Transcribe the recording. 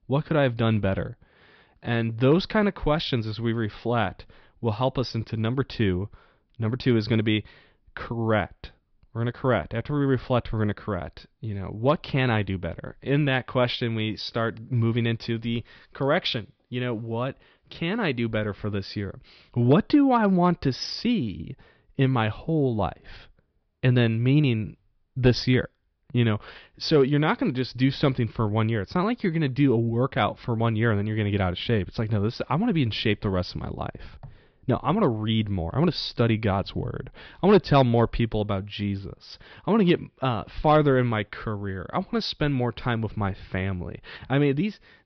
what could i have done better and those kind of questions as we reflect will help us into number 2 number 2 is going to be correct we're going to correct after we reflect we're going to correct you know what can i do better in that question we start moving into the correction you know what can i do better for this year what do i want to see in my whole life and then meaning this year you know, so you're not going to just do something for one year. It's not like you're going to do a workout for one year and then you're going to get out of shape. It's like, no, this I want to be in shape the rest of my life. No, I am going to read more. I want to study God's word. I want to tell more people about Jesus. I want to get uh, farther in my career. I want to spend more time with my family. I mean, these